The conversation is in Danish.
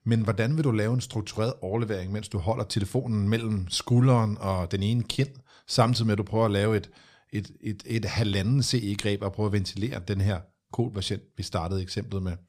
Men hvordan vil du lave en struktureret overlevering, mens du holder telefonen mellem skulderen og den ene kind, samtidig med at du prøver at lave et, et, et, et halvanden CE-greb og prøver at ventilere den her kold cool patient, vi startede eksemplet med.